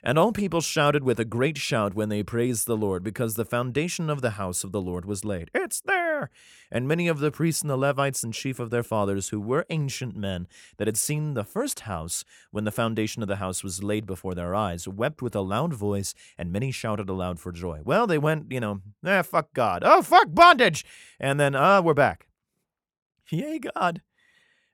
And all people shouted with a great shout when they praised the Lord because the foundation of the house of the Lord was laid it's there and many of the priests and the Levites and chief of their fathers who were ancient men that had seen the first house when the foundation of the house was laid before their eyes, wept with a loud voice and many shouted aloud for joy. Well, they went you know, eh, fuck God, oh fuck bondage!" And then ah oh, we're back! Yea God!"